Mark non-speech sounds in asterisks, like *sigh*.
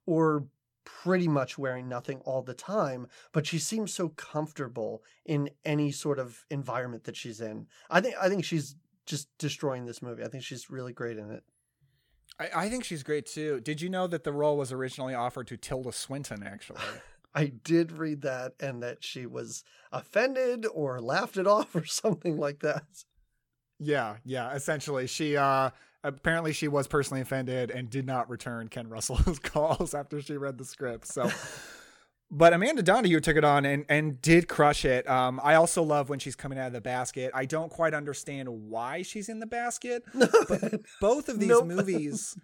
or pretty much wearing nothing all the time, but she seems so comfortable in any sort of environment that she's in. I think I think she's just destroying this movie. I think she's really great in it. I, I think she's great too. Did you know that the role was originally offered to Tilda Swinton, actually? *laughs* I did read that and that she was offended or laughed it off or something like that. Yeah, yeah, essentially. She uh Apparently she was personally offended and did not return Ken Russell's calls after she read the script. So But Amanda Donahue took it on and and did crush it. Um I also love when she's coming out of the basket. I don't quite understand why she's in the basket, but *laughs* both of these nope. movies